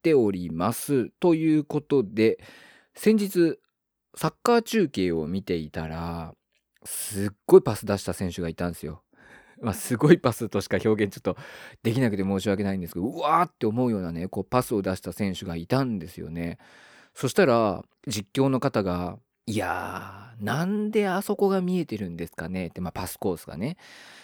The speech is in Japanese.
ております。ということで先日サッカー中継を見ていたらすっごいパスとしか表現ちょっとできなくて申し訳ないんですけどうわーって思うようなねこうパスを出した選手がいたんですよね。そしたら実況の方がいやーなんんでであそこが見えててるんですかねって、まあ、パスコースがね